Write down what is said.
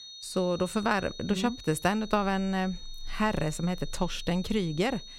Så då, förvärv, då köptes mm. den av en herre som hette Torsten Kryger